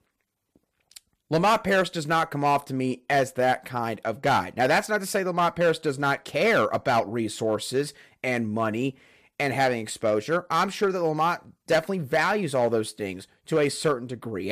Lamont Paris does not come off to me as that kind of guy. Now, that's not to say Lamont Paris does not care about resources and money and having exposure. I'm sure that Lamont definitely values all those things to a certain degree.